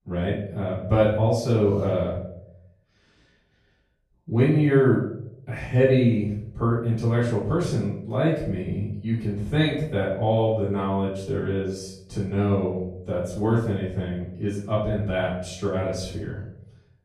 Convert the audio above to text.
right? Uh, but also, uh, when you're a heady per- intellectual person like me, you can think that all the knowledge there is to know. That's worth anything is up in that stratosphere.